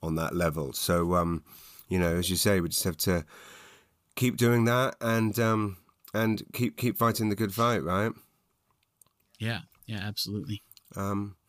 on that level. So, um. You know, as you say, we just have to keep doing that and um, and keep keep fighting the good fight. Right. Yeah. Yeah, absolutely. Um,